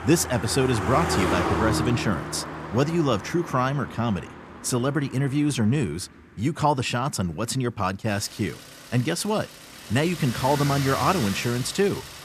this episode is brought to you by progressive insurance whether you love true crime or comedy celebrity interviews or news you call the shots on what's in your podcast queue and guess what now you can call them on your auto insurance too